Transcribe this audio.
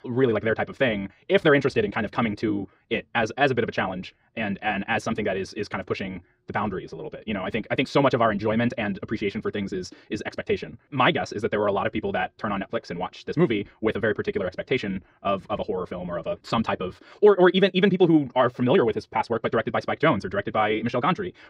really like their type of thing, if they're interested in kind of coming to it as as a bit of a challenge and and as something that is is kind of pushing the boundaries a little bit. You know, I think I think so much of our enjoyment and appreciation for things is is expectation. My guess is that there were a lot of people that turn on Netflix and watch this movie with a very particular expectation of of a horror film or of a some type of or or even even people who are familiar with his past work, but directed by Spike Jones or directed by Michelle Gondry,